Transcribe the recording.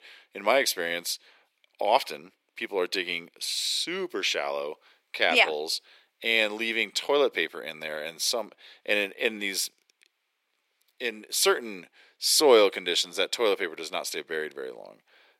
in my experience, often people are digging super shallow cat yeah. holes and leaving toilet paper in there and some and in, in these in certain soil conditions that toilet paper does not stay buried very long